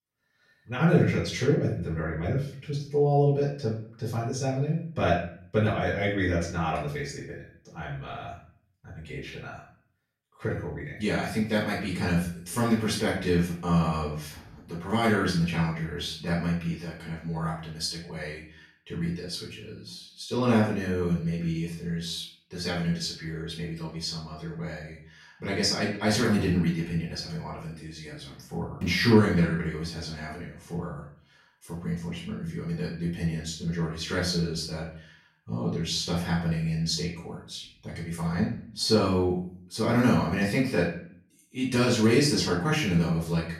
Now I'm not even sure that's true. I think the majority might have twisted the law a little bit to to find this avenue. But but no, I, I agree that's not on the face of the opinion. I'm uh I'm engaged in a critical reading yeah i think that might be kind of from the perspective of the providers and the challengers that might be the kind of more optimistic way to read this which is still an avenue and maybe if there's this avenue disappears maybe there'll be some other way but i guess i, I certainly didn't read the opinion as having a lot of enthusiasm for ensuring that everybody always has an avenue for for pre-enforcement review i mean the, the opinions the majority stresses that oh there's stuff happening in state courts that could be fine so so, I don't know. I mean, I think that it does raise this hard question, though, of like,